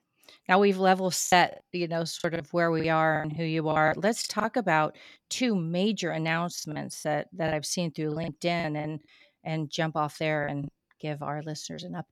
um, now we've level set you know sort of where we are and who you are let's talk about two major announcements that that i've seen through linkedin and and jump off there and give our listeners an